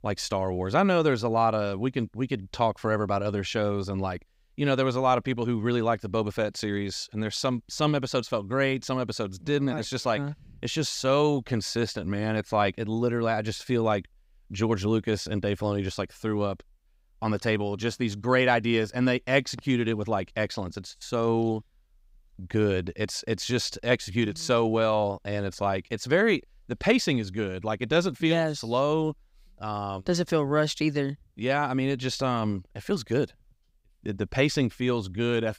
like Star Wars. I know there's a lot of we can we could talk forever about other shows and like. You know, there was a lot of people who really liked the Boba Fett series, and there's some some episodes felt great, some episodes didn't, and it's just like it's just so consistent, man. It's like it literally, I just feel like George Lucas and Dave Filoni just like threw up on the table, just these great ideas, and they executed it with like excellence. It's so good. It's it's just executed mm-hmm. so well, and it's like it's very the pacing is good. Like it doesn't feel yes. slow. Um, Does it feel rushed either? Yeah, I mean, it just um, it feels good. The pacing feels good. I